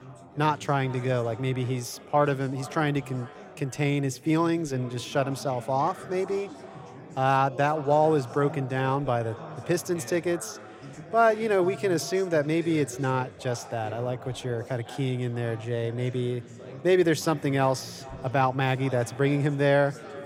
not trying to go like maybe he's part of him he's trying to con- contain his feelings and just shut himself off maybe uh, that wall is broken down by the, the pistons tickets but you know we can assume that maybe it's not just that i like what you're kind of keying in there jay maybe maybe there's something else about maggie that's bringing him there